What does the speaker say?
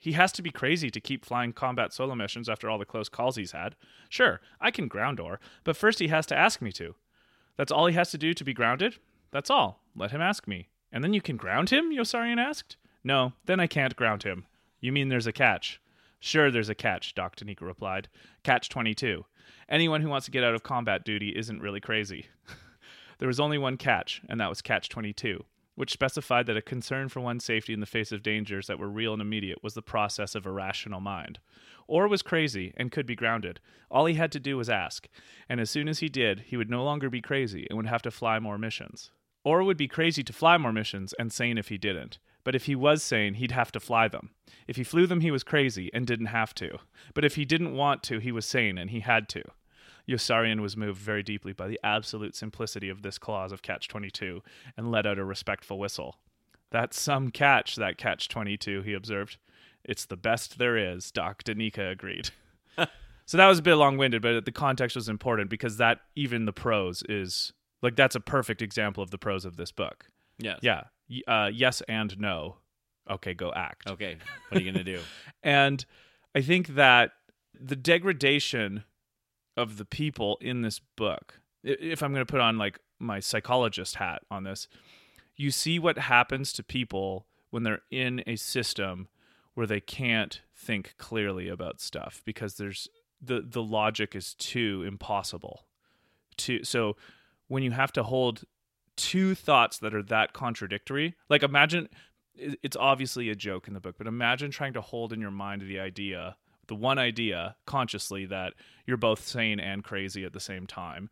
He has to be crazy to keep flying combat solo missions after all the close calls he's had. Sure, I can ground or, but first he has to ask me to. That's all he has to do to be grounded. That's all. Let him ask me, and then you can ground him. Yossarian asked. No, then I can't ground him. You mean there's a catch? Sure, there's a catch, Doctor Nika replied. Catch twenty-two. Anyone who wants to get out of combat duty isn't really crazy. there was only one catch, and that was catch twenty-two which specified that a concern for one's safety in the face of dangers that were real and immediate was the process of a rational mind or was crazy and could be grounded all he had to do was ask and as soon as he did he would no longer be crazy and would have to fly more missions or would be crazy to fly more missions and sane if he didn't but if he was sane he'd have to fly them if he flew them he was crazy and didn't have to but if he didn't want to he was sane and he had to Yosarian was moved very deeply by the absolute simplicity of this clause of catch twenty two and let out a respectful whistle. That's some catch, that catch twenty two, he observed. It's the best there is, Doc Danica agreed. so that was a bit long-winded, but the context was important because that even the prose is like that's a perfect example of the prose of this book. Yes. Yeah. Uh, yes and no. Okay, go act. Okay. what are you gonna do? And I think that the degradation of the people in this book. If I'm going to put on like my psychologist hat on this, you see what happens to people when they're in a system where they can't think clearly about stuff because there's the the logic is too impossible. To so when you have to hold two thoughts that are that contradictory, like imagine it's obviously a joke in the book, but imagine trying to hold in your mind the idea the one idea, consciously, that you're both sane and crazy at the same time,